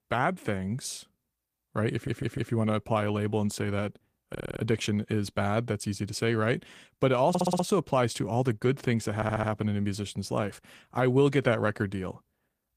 bad things, right? If you want to apply a label and say that addiction is bad, that's easy to say, right? But it also applies to all the good things that happen in a musician's life. I will get that record deal.